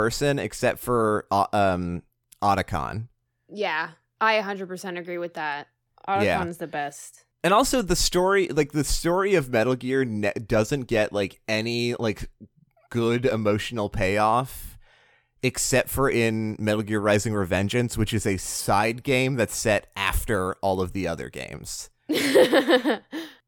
except for uh, um oticon yeah i 100% agree with that oticon's yeah. the best and also the story, like the story of Metal Gear, ne- doesn't get like any like good emotional payoff, except for in Metal Gear Rising: Revengeance, which is a side game that's set after all of the other games. uh,